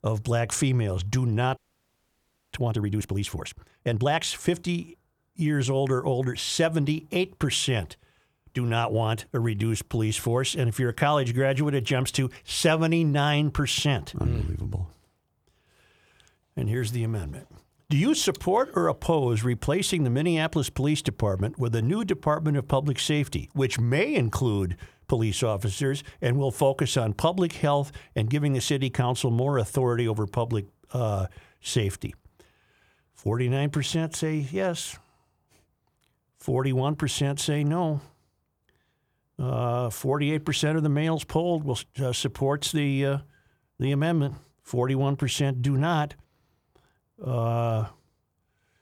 of black females do not want to reduce police force and blacks 50 years old or older, 78% do not want a reduced police force. And if you're a college graduate, it jumps to 79%. Mm. Unbelievable. And here's the amendment. Do you support or oppose replacing the Minneapolis Police Department with a new Department of Public Safety, which may include police officers and will focus on public health and giving the city council more authority over public uh, safety? 49% say yes. Forty-one percent say no. Forty-eight uh, percent of the males polled will uh, supports the uh, the amendment. Forty-one percent do not. Uh,